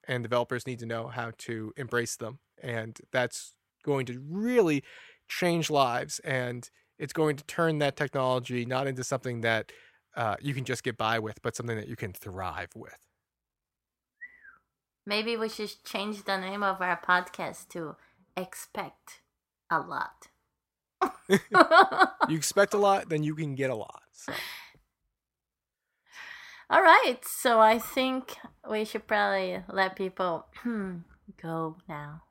And developers need to know how to embrace them. And that's going to really change lives. And it's going to turn that technology not into something that uh, you can just get by with, but something that you can thrive with. Maybe we should change the name of our podcast to "Expect a Lot." you expect a lot, then you can get a lot. So. All right. So I think we should probably let people go now.